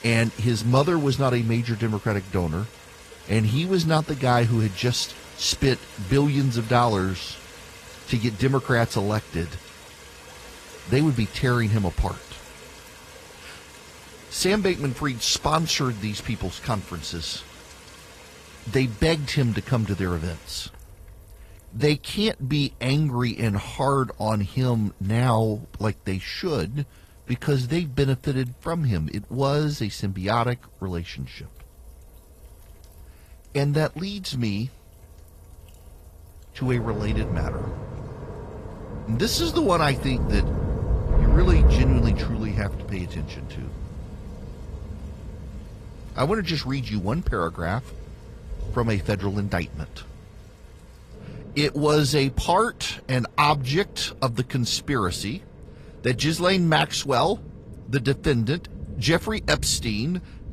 and his mother was not a major Democratic donor, and he was not the guy who had just spent billions of dollars. To get Democrats elected, they would be tearing him apart. Sam Bateman Fried sponsored these people's conferences. They begged him to come to their events. They can't be angry and hard on him now like they should because they benefited from him. It was a symbiotic relationship. And that leads me to a related matter. And this is the one I think that you really genuinely truly have to pay attention to. I want to just read you one paragraph from a federal indictment. It was a part and object of the conspiracy that Ghislaine Maxwell, the defendant, Jeffrey Epstein,